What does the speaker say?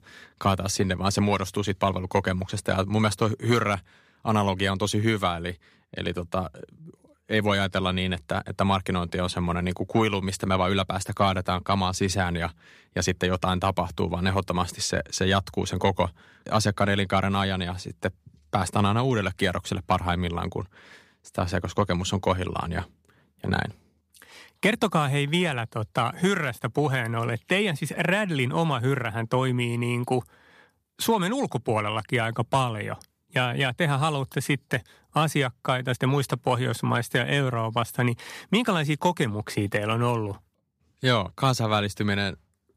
kaataa sinne, vaan se muodostuu siitä palvelukokemuksesta. Ja mun mielestä tuo hyrrä analogia on tosi hyvä. Eli, eli tota, ei voi ajatella niin, että että markkinointi on semmoinen niin kuin kuilu, mistä me vaan yläpäästä kaadetaan kamaan sisään ja, ja sitten jotain tapahtuu. Vaan ehdottomasti se, se jatkuu sen koko asiakkaan elinkaaren ajan ja sitten päästään aina uudelle kierrokselle parhaimmillaan kuin kos kokemus on kohillaan ja, ja, näin. Kertokaa hei vielä tota, hyrrästä puheen olle. Teidän siis Radlin oma hyrrähän toimii niin Suomen ulkopuolellakin aika paljon. Ja, ja tehän haluatte sitten asiakkaita sitten muista Pohjoismaista ja Euroopasta, niin minkälaisia kokemuksia teillä on ollut? Joo, kansainvälistyminen